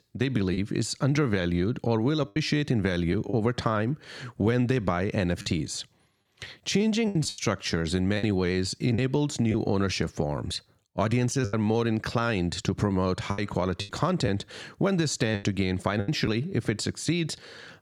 they believe is undervalued or will appreciate in value over time when they buy NFTs. Changing in structures in many ways enables new ownership forms. Audiences are more inclined to promote high quality content when they stand to gain financially if it succeeds,